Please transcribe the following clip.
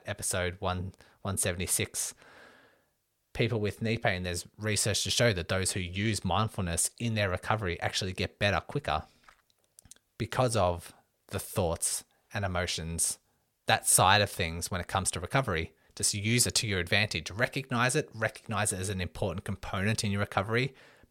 episode 176. People with knee pain, there's research to show that those who use mindfulness in their recovery actually get better quicker because of the thoughts. And emotions, that side of things when it comes to recovery, just use it to your advantage. Recognize it. Recognize it as an important component in your recovery.